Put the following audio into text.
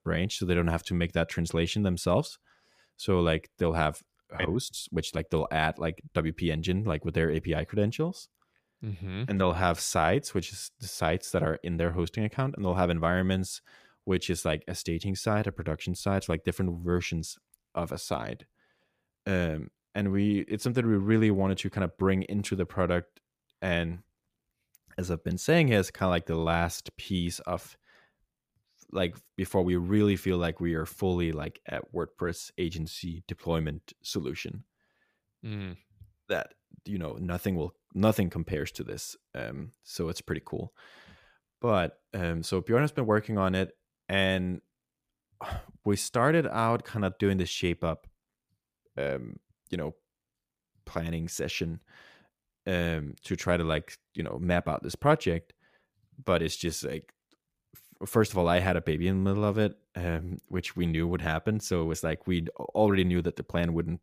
Branch, so they don't have to make that translation themselves. So like they'll have hosts, which like they'll add like WP Engine like with their API credentials. Mm-hmm. and they'll have sites which is the sites that are in their hosting account and they'll have environments which is like a staging site a production site so like different versions of a site um and we it's something we really wanted to kind of bring into the product and as i've been saying is kind of like the last piece of like before we really feel like we are fully like at wordpress agency deployment solution mm. that you know nothing will nothing compares to this um, so it's pretty cool but um, so bjorn has been working on it and we started out kind of doing this shape up um, you know planning session um, to try to like you know map out this project but it's just like first of all i had a baby in the middle of it um, which we knew would happen so it was like we already knew that the plan wouldn't